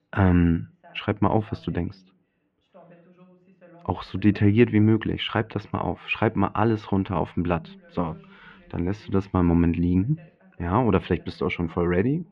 Ähm, schreib mal auf, was du denkst. Auch so detailliert wie möglich. Schreib das mal auf. Schreib mal alles runter auf dem Blatt. So, dann lässt du das mal einen Moment liegen. Ja, oder vielleicht bist du auch schon voll ready.